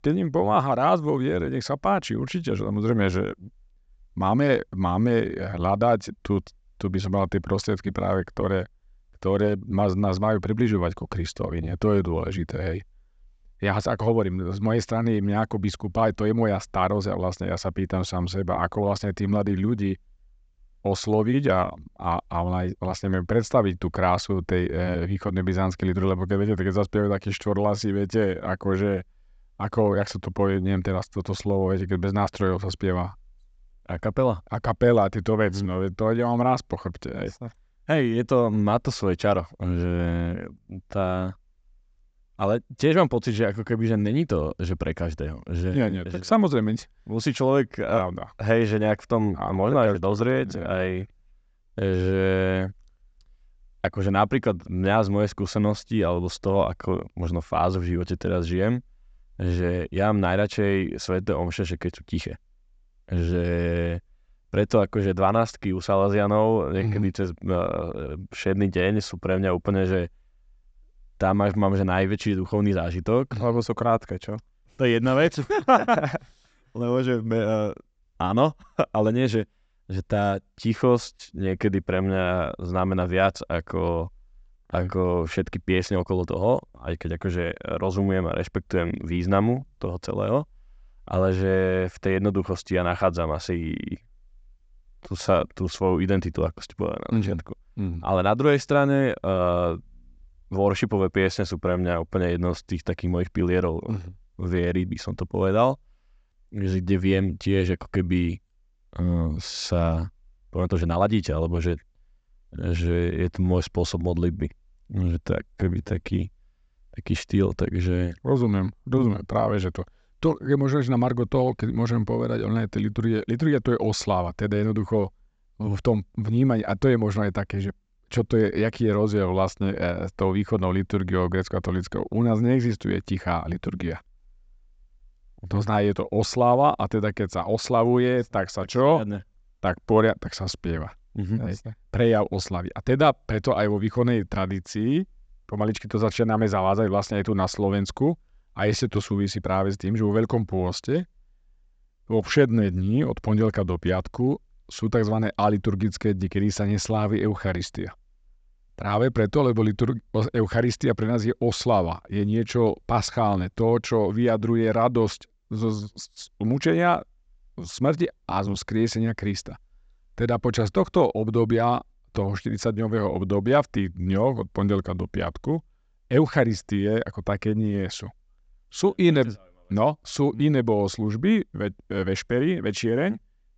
keď im pomáha rád vo viere, nech sa páči, určite, že samozrejme, že máme, máme hľadať, tu, tu by som mal tie prostriedky práve, ktoré, ktoré nás majú približovať ku Kristovi, nie? to je dôležité, hej ja sa ako hovorím, z mojej strany mňa ako biskupa, aj to je moja starosť, ja vlastne ja sa pýtam sám seba, ako vlastne tí mladí ľudí osloviť a, a, a vlastne predstaviť tú krásu tej e, východnej byzantskej litru, lebo keď viete, keď zaspievajú také štvorlasy, viete, akože, ako, jak sa to povie, neviem teraz toto slovo, viete, keď bez nástrojov sa spieva. A kapela. A kapela, tieto vec, no, to ide ja vám raz po chrbte, je. Hej, je to, má to svoje čaro, že tá, ale tiež mám pocit, že ako keby, že není to, že pre každého. Že, nie, nie, že, tak že, samozrejme, musí človek no, no. hej, že nejak v tom no, možno no, aj dozrieť, no. aj že akože napríklad mňa z mojej skúsenosti alebo z toho, ako možno fázu v živote teraz žijem, že ja mám najradšej sveté omše, že keď sú tiché. Že preto akože dvanástky u Salazianov mm-hmm. niekedy cez uh, všetný deň sú pre mňa úplne, že mám že najväčší duchovný zážitok. alebo lebo sú so krátke, čo? To je jedna vec. lebo že me, uh... áno, ale nie, že, že tá tichosť niekedy pre mňa znamená viac ako ako všetky piesne okolo toho, aj keď akože rozumujem a rešpektujem významu toho celého, ale že v tej jednoduchosti ja nachádzam asi tú tu tu svoju identitu, ako si povedal. Mhm. Ale na druhej strane, uh, worshipové piesne sú pre mňa úplne jedno z tých takých mojich pilierov viery, by som to povedal. kde viem tiež, ako keby sa poviem to, že naladiť, alebo že, že je to môj spôsob modlitby. Že keby taký, taký štýl, takže... Rozumiem, rozumiem práve, že to... To je možno, že na Margo toho, keď môžem povedať, ona tie liturgie, Liturgia to je oslava, teda jednoducho v tom vnímaní, a to je možno aj také, že čo to je, jaký je rozdiel vlastne s e, tou východnou liturgiou grecko-katolickou. U nás neexistuje tichá liturgia. To znamená, je to oslava a teda keď sa oslavuje, tak sa tak čo? Sa tak poria- tak sa spieva. Mm-hmm. E, prejav oslavy. A teda preto aj vo východnej tradícii pomaličky to začíname zavázať vlastne aj tu na Slovensku a ešte to súvisí práve s tým, že vo Veľkom pôste vo všedné dni od pondelka do piatku sú tzv. aliturgické liturgické kedy sa neslávi Eucharistia. Práve preto, lebo liturgia, Eucharistia pre nás je oslava, je niečo paschálne, to, čo vyjadruje radosť z, z, z mučenia, z smrti a z skriesenia Krista. Teda počas tohto obdobia, toho 40-dňového obdobia, v tých dňoch od pondelka do piatku, Eucharistie ako také nie sú. Sú iné, no, sú iné bohoslúžby, vešpery, ve večiereň,